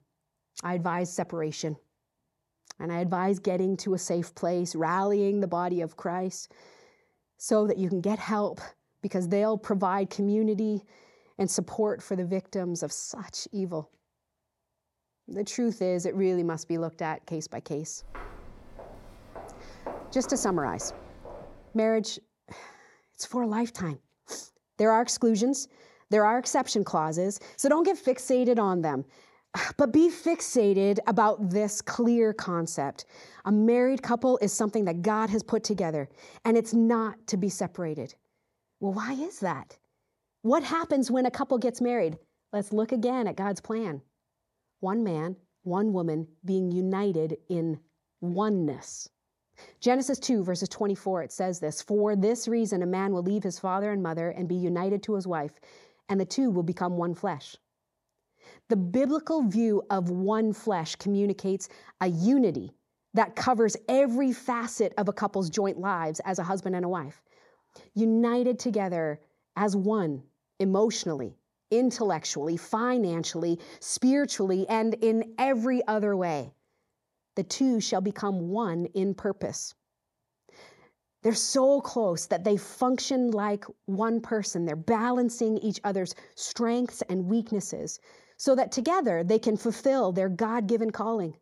i advise separation and i advise getting to a safe place rallying the body of christ so that you can get help because they'll provide community and support for the victims of such evil the truth is it really must be looked at case by case just to summarize marriage it's for a lifetime there are exclusions there are exception clauses so don't get fixated on them but be fixated about this clear concept a married couple is something that god has put together and it's not to be separated well why is that what happens when a couple gets married let's look again at god's plan one man, one woman being united in oneness. Genesis 2, verses 24, it says this For this reason, a man will leave his father and mother and be united to his wife, and the two will become one flesh. The biblical view of one flesh communicates a unity that covers every facet of a couple's joint lives as a husband and a wife. United together as one emotionally. Intellectually, financially, spiritually, and in every other way. The two shall become one in purpose. They're so close that they function like one person. They're balancing each other's strengths and weaknesses so that together they can fulfill their God given calling.